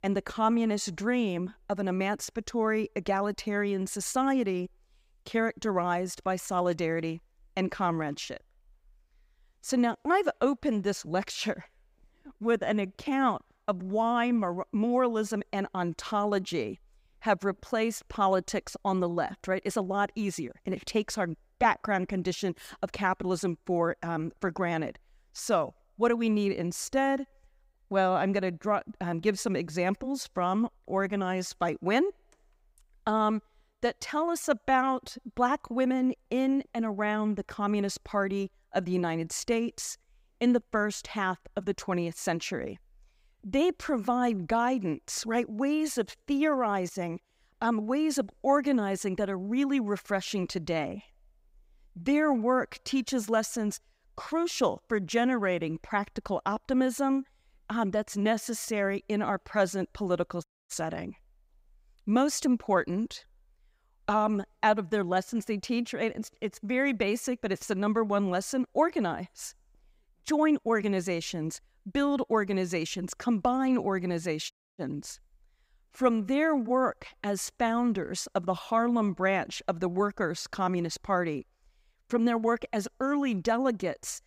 And the communist dream of an emancipatory, egalitarian society characterized by solidarity and comradeship. So now I've opened this lecture with an account of why moralism and ontology have replaced politics on the left, right? It's a lot easier, and it takes our background condition of capitalism for, um, for granted. So, what do we need instead? Well, I'm going to draw, um, give some examples from Organize Fight Win um, that tell us about Black women in and around the Communist Party of the United States in the first half of the 20th century. They provide guidance, right, ways of theorizing, um, ways of organizing that are really refreshing today. Their work teaches lessons crucial for generating practical optimism. Um, that's necessary in our present political setting most important um, out of their lessons they teach it's, it's very basic but it's the number one lesson organize join organizations build organizations combine organizations from their work as founders of the harlem branch of the workers communist party from their work as early delegates